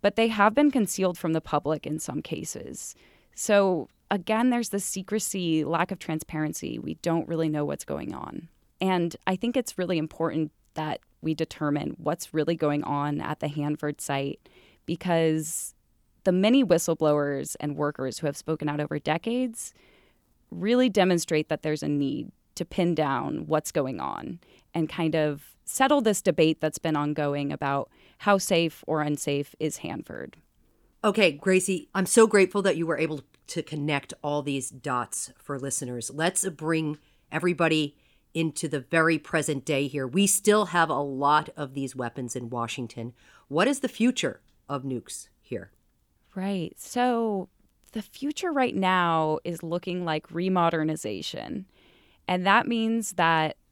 but they have been concealed from the public in some cases. So again, there's the secrecy, lack of transparency. We don't really know what's going on. And I think it's really important that. We determine what's really going on at the Hanford site because the many whistleblowers and workers who have spoken out over decades really demonstrate that there's a need to pin down what's going on and kind of settle this debate that's been ongoing about how safe or unsafe is Hanford. Okay, Gracie, I'm so grateful that you were able to connect all these dots for listeners. Let's bring everybody into the very present day here. We still have a lot of these weapons in Washington. What is the future of nukes here? Right. So, the future right now is looking like remodernization. And that means that